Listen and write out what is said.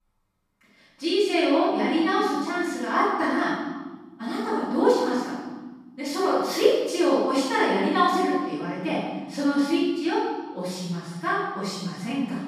人生をやり直すチャンスがあったら、あなたはどうしますかで、そのスイッチを押したらやり直せるって言われて、そのスイッチを押しますか？押しませんか